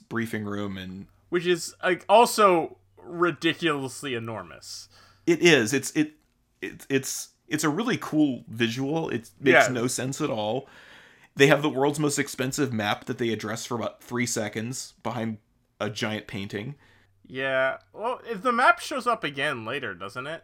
briefing room and Which is like also ridiculously enormous. It is. It's it, it, it, it's it's a really cool visual. It makes yeah. no sense at all. They have the world's most expensive map that they address for about three seconds behind a giant painting yeah well if the map shows up again later doesn't it